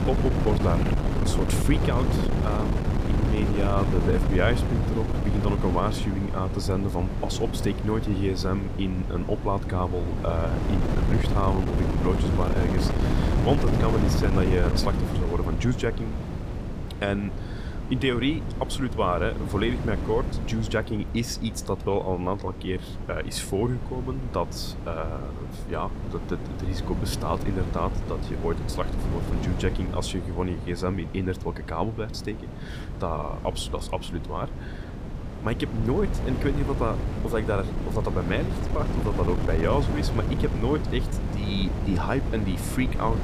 kop op, wordt daar een soort freak-out um, in de media. De, de FBI springt erop, begint dan ook een waarschuwing aan uh, te zenden: van pas op, steek nooit je GSM in een oplaadkabel uh, in een luchthaven of in een broodjesbar ergens, want het kan wel eens zijn dat je een slachtoffer zou worden van juicejacking. En in theorie, absoluut waar, hè? volledig met akkoord, juicejacking is iets dat wel al een aantal keer uh, is voorgekomen, dat, uh, ja, dat, dat het, het risico bestaat inderdaad dat je ooit het slachtoffer wordt van juicejacking als je gewoon je gsm in eenderd welke kabel blijft steken, dat, absolu- dat is absoluut waar. Maar ik heb nooit, en ik weet niet of dat, of dat ik daar, of dat dat bij mij ligt, Bart, of dat dat ook bij jou zo is, maar ik heb nooit echt die, die hype en die freak